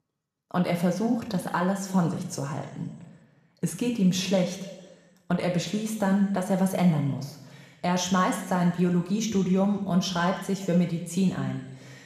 und er versucht, das alles von sich zu halten. Es geht ihm schlecht. Und er beschließt dann, dass er was ändern muss. Er schmeißt sein Biologiestudium und schreibt sich für Medizin ein.